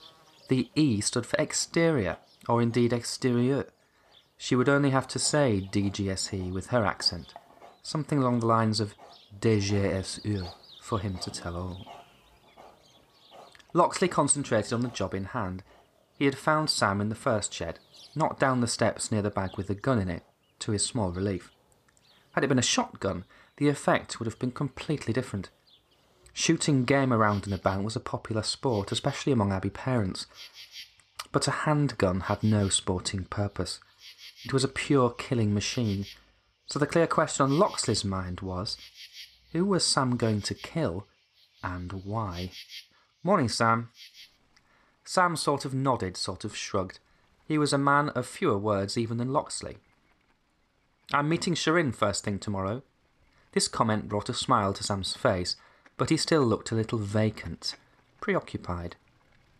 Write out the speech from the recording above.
The E stood for exterior, or indeed Exterior. She would only have to say DGSE with her accent, something along the lines of DGSE, for him to tell all. Locksley concentrated on the job in hand. He had found Sam in the first shed, not down the steps near the bag with the gun in it, to his small relief. Had it been a shotgun, the effect would have been completely different. Shooting game around in a band was a popular sport, especially among Abbey parents. But a handgun had no sporting purpose. It was a pure killing machine. So the clear question on Loxley's mind was, who was Sam going to kill, and why? Morning, Sam. Sam sort of nodded, sort of shrugged. He was a man of fewer words even than Loxley. I'm meeting Shirin first thing tomorrow. This comment brought a smile to Sam's face, but he still looked a little vacant, preoccupied.